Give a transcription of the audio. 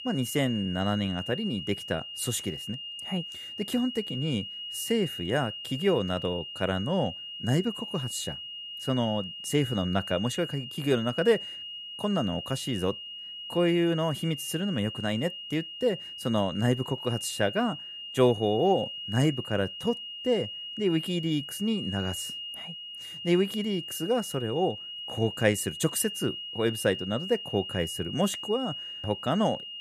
まあ、2007年あたりにできた組織ですね、はいで。基本的に政府や企業などからの内部告発者その政府の中もしくは企業の中でこんなのおかしいぞこういうのを秘密するのもよくないねって言ってその内部告発者が情報を内部から取ってでウィキリー,、はい、ークスがそれを公開する直接ウェブサイトなどで公開するもしくは他の